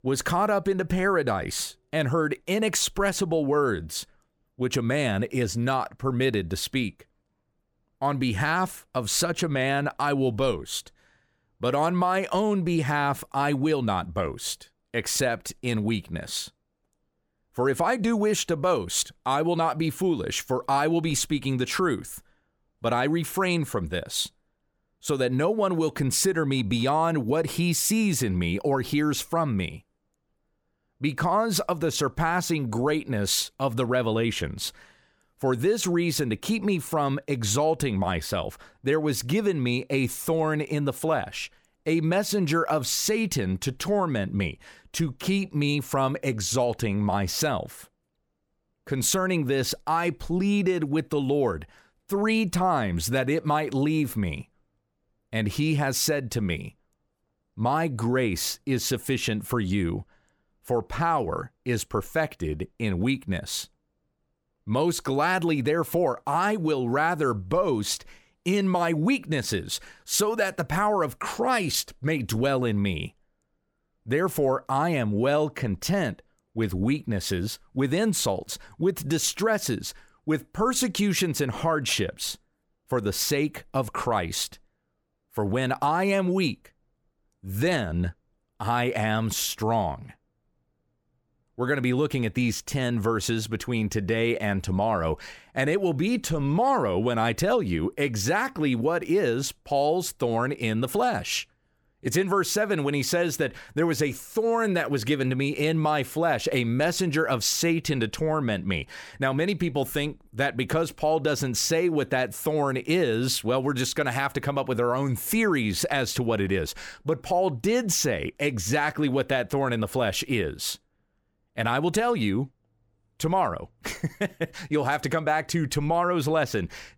was caught up into paradise and heard inexpressible words which a man is not permitted to speak. On behalf of such a man I will boast, but on my own behalf I will not boast, except in weakness. For if I do wish to boast, I will not be foolish, for I will be speaking the truth, but I refrain from this, so that no one will consider me beyond what he sees in me or hears from me. Because of the surpassing greatness of the revelations, for this reason, to keep me from exalting myself, there was given me a thorn in the flesh, a messenger of Satan to torment me, to keep me from exalting myself. Concerning this, I pleaded with the Lord three times that it might leave me, and he has said to me, My grace is sufficient for you. For power is perfected in weakness. Most gladly, therefore, I will rather boast in my weaknesses, so that the power of Christ may dwell in me. Therefore, I am well content with weaknesses, with insults, with distresses, with persecutions and hardships, for the sake of Christ. For when I am weak, then I am strong. We're going to be looking at these 10 verses between today and tomorrow. And it will be tomorrow when I tell you exactly what is Paul's thorn in the flesh. It's in verse 7 when he says that there was a thorn that was given to me in my flesh, a messenger of Satan to torment me. Now, many people think that because Paul doesn't say what that thorn is, well, we're just going to have to come up with our own theories as to what it is. But Paul did say exactly what that thorn in the flesh is and i will tell you tomorrow you'll have to come back to tomorrow's lesson